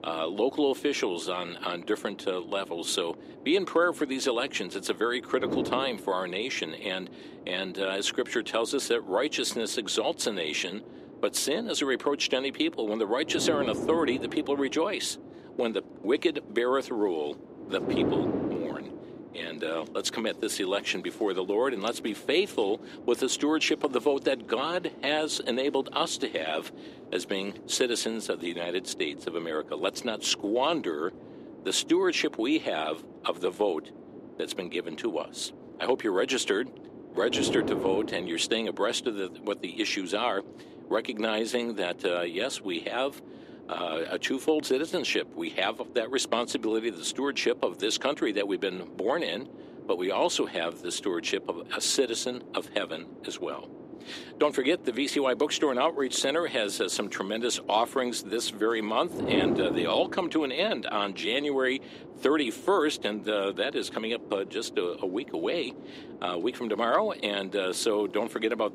local officials on on different uh, levels. So be in prayer for these elections. It's a very critical time for our nation. And, and uh, scripture tells us that righteousness exalts a nation, but sin is a reproach to any people. When the righteous are in authority, the people rejoice. When the wicked beareth rule, the people mourn. And uh, let's commit this election before the Lord and let's be faithful with the stewardship of the vote that God has enabled us to have as being citizens of the United States of America. Let's not squander the stewardship we have of the vote that's been given to us. I hope you're registered, registered to vote, and you're staying abreast of the, what the issues are, recognizing that, uh, yes, we have. Uh, a twofold citizenship. We have that responsibility, the stewardship of this country that we've been born in, but we also have the stewardship of a citizen of heaven as well. Don't forget the VCY Bookstore and Outreach Center has uh, some tremendous offerings this very month, and uh, they all come to an end on January thirty first, and uh, that is coming up uh, just a, a week away, uh, a week from tomorrow. And uh, so, don't forget about